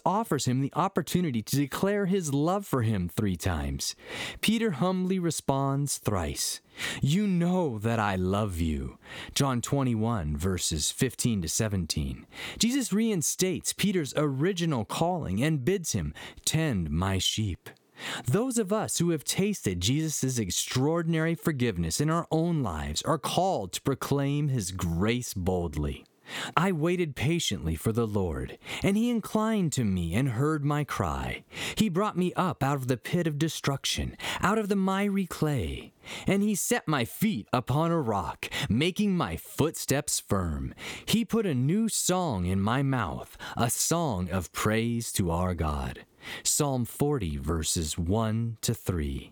offers him the opportunity to declare his love for him three times. Peter humbly responds thrice, You know that I love you. John 21, verses 15 to 17. Jesus reinstates Peter's original calling and bids him, Tend my sheep. Those of us who have tasted Jesus' extraordinary forgiveness in our own lives are called to proclaim his grace boldly. I waited patiently for the Lord, and He inclined to me and heard my cry. He brought me up out of the pit of destruction, out of the miry clay. And He set my feet upon a rock, making my footsteps firm. He put a new song in my mouth, a song of praise to our God. Psalm 40, verses 1 to